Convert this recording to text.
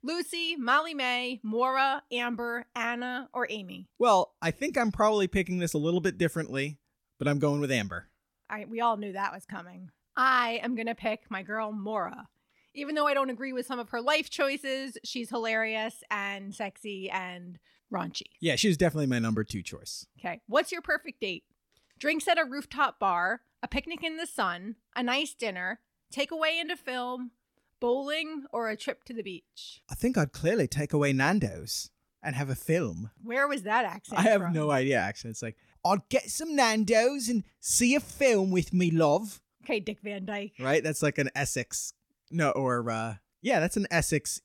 Lucy, Molly May, Maura, Amber, Anna, or Amy? Well, I think I'm probably picking this a little bit differently, but I'm going with Amber. We all knew that was coming. I am gonna pick my girl Mora, even though I don't agree with some of her life choices. She's hilarious and sexy and raunchy. Yeah, she was definitely my number two choice. Okay, what's your perfect date? Drinks at a rooftop bar, a picnic in the sun, a nice dinner, takeaway into film, bowling, or a trip to the beach. I think I'd clearly take away Nando's and have a film. Where was that accent? I have no idea. Accent. It's like i'll get some nandos and see a film with me love okay dick van dyke right that's like an essex no or uh, yeah that's an essex